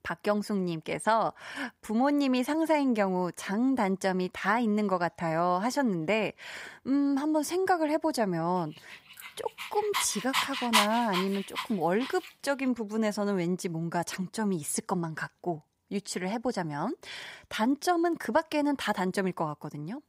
박경숙님께서 부모님이 상사인 경우 장단점이 다 있는 것 같아요. 하셨는데, 음, 한번 생각을 해보자면, 조금 지각하거나 아니면 조금 월급적인 부분에서는 왠지 뭔가 장점이 있을 것만 같고. 유치를 해보자면 단점은 그밖에는 다 단점일 것 같거든요.